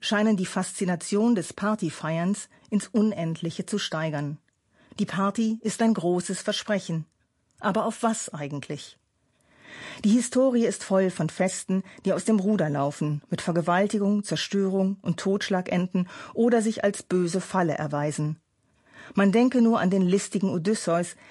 scheinen die Faszination des Partyfeierns ins Unendliche zu steigern. Die Party ist ein großes Versprechen. Aber auf was eigentlich? Die Historie ist voll von Festen, die aus dem Ruder laufen, mit Vergewaltigung, Zerstörung und Totschlag enden oder sich als böse Falle erweisen. Man denke nur an den listigen Odysseus,